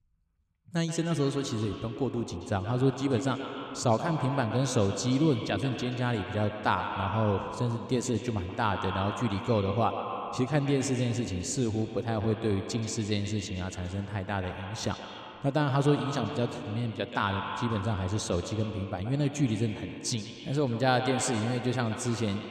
？那医生那时候说，其实也不用过度紧张。他说，基本上少看平板跟手机。论假设你今天家里比较大，然后甚至你电视就蛮大的，然后距离够的话，其实看电视这件事情似乎不太会对于近视这件事情啊产生太大的影响。那当然，他说影响比较层面比较大的，基本上还是手机跟平板，因为那个距离真的很近。但是我们家的电视，因为就像之前